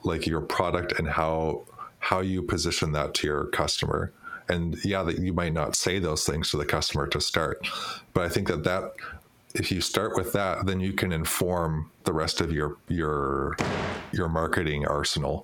like your product and how how you position that to your customer and yeah that you might not say those things to the customer to start but I think that that if you start with that, then you can inform the rest of your your your marketing arsenal,